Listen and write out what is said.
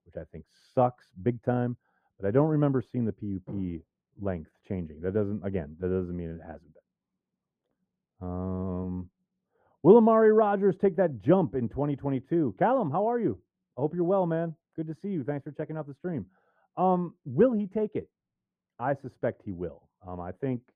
which i think sucks big time but i don't remember seeing the pup length changing that doesn't again that doesn't mean it hasn't been um, will amari rogers take that jump in 2022 callum how are you i hope you're well man good to see you thanks for checking out the stream um, will he take it i suspect he will um, i think